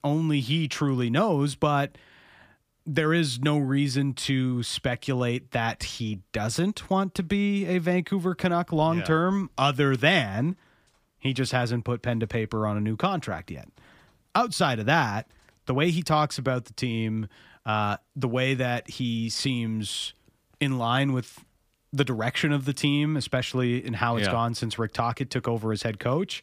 only he truly knows but there is no reason to speculate that he doesn't want to be a Vancouver Canuck long term, yeah. other than he just hasn't put pen to paper on a new contract yet. Outside of that, the way he talks about the team, uh, the way that he seems in line with. The direction of the team, especially in how it's yeah. gone since Rick Tockett took over as head coach,